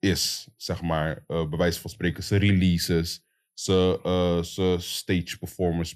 is, zeg maar, uh, bij wijze van spreken, zijn releases, ze uh, stage performance,